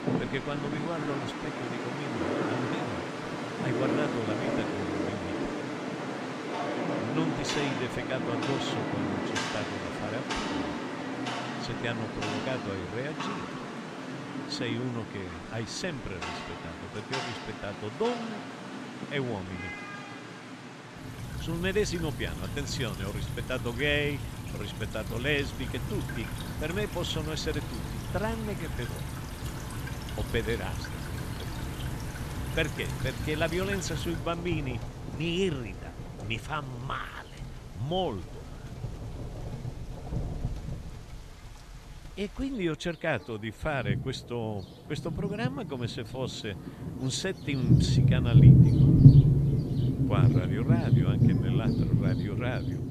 perché quando mi guardo allo specchio dico Mimo, almeno... Hai guardato la vita con dignità. Non ti sei defecato addosso quando c'è stato da fare a pugni. Se ti hanno provocato hai reagito. Sei uno che hai sempre rispettato perché ho rispettato donne e uomini. Sul medesimo piano, attenzione, ho rispettato gay, ho rispettato lesbiche, tutti. Per me possono essere tutti tranne che pedofili o pederasti come preferite. Perché? Perché la violenza sui bambini mi irrita, mi fa male, molto male. E quindi ho cercato di fare questo, questo programma come se fosse un setting psicanalitico, qua a Radio Radio, anche nell'altro Radio Radio.